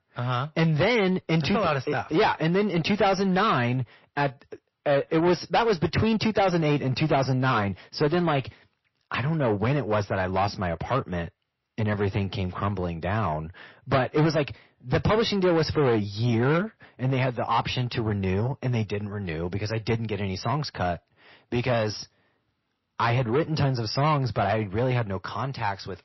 Uh-huh and then, in two, it, yeah, and then in two thousand nine at uh, it was that was between two thousand eight and two thousand nine, so then, like I don't know when it was that I lost my apartment and everything came crumbling down, but it was like the publishing deal was for a year, and they had the option to renew, and they didn't renew because I didn't get any songs cut because I had written tons of songs, but I really had no contacts with